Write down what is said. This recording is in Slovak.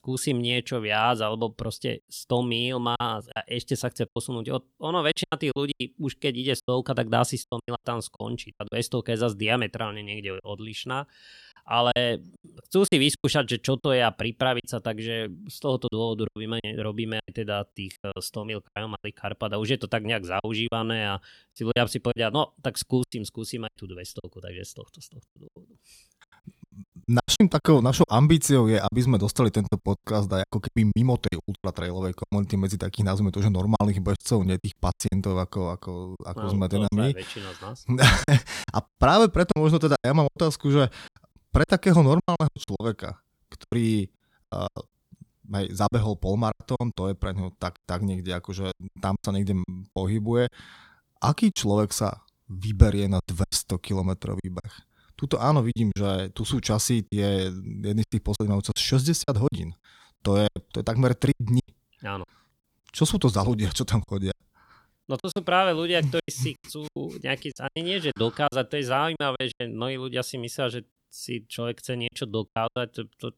niečo viac, alebo proste 100 mil má a ešte sa chce posunúť. Ono väčšina tých ľudí, už keď ide stovka, tak dá si 100 mil a tam skončí. Tá 200 je zase diametrálne niekde odlišná ale chcú si vyskúšať, že čo to je a pripraviť sa, takže z tohoto dôvodu robíme, robíme aj teda tých 100 mil krajov malých Karpat a už je to tak nejak zaužívané a si ľudia si povedia, no tak skúsim, skúsim aj tú 200, takže z tohto, z tohto dôvodu. Takou, našou ambíciou je, aby sme dostali tento podcast aj ako keby mimo tej ultratrailovej komunity medzi takých názvom že normálnych bežcov, nie tých pacientov, ako, ako, ako no, sme tenami. a práve preto možno teda ja mám otázku, že pre takého normálneho človeka, ktorý uh, maj, zabehol polmaratón, to je pre ňu tak, tak niekde, akože tam sa niekde pohybuje. Aký človek sa vyberie na 200 kilometrový beh? Tuto, áno, vidím, že tu sú časy, tie jedny z tých posledných, 60 hodín, to je, to je takmer 3 dní. Čo sú to za ľudia, čo tam chodia? No to sú práve ľudia, ktorí si chcú nejaký, ani nie, že dokázať, to je zaujímavé, že mnohí ľudia si myslia, že si človek chce niečo dokázať, to, to,